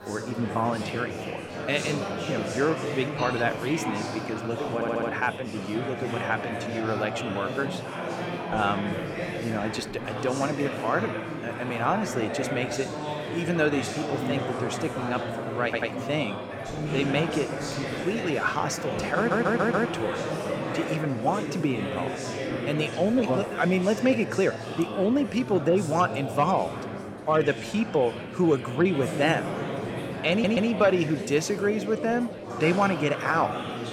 or even volunteering for and, and you know your big part of that reason is because look at what happened to you look at what happened to your election workers um, you know i just i don't want to be a part of it i mean honestly it just makes it even though these people think that they're sticking up for the right thing they make it completely a hostile territory to even want to be involved and the only well, i mean let's make it clear the only people they want involved are the people who agree with them? Anybody who disagrees with them, they want to get out.